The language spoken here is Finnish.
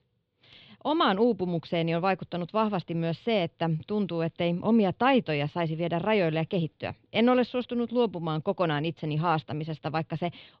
Omaan uupumukseeni on vaikuttanut vahvasti myös se, että tuntuu, ettei omia taitoja saisi viedä rajoille ja kehittyä. En ole suostunut luopumaan kokonaan itseni haastamisesta, vaikka se